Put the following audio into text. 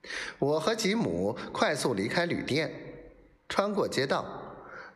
。我和吉姆快速离开旅店，穿过街道